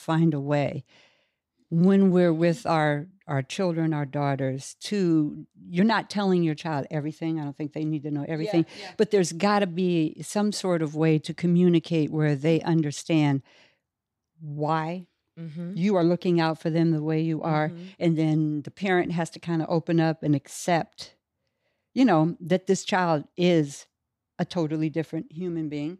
find a way when we're with our, our children, our daughters, to you're not telling your child everything. I don't think they need to know everything, yeah, yeah. but there's got to be some sort of way to communicate where they understand why. Mm-hmm. You are looking out for them the way you are. Mm-hmm. And then the parent has to kind of open up and accept, you know, that this child is a totally different human being.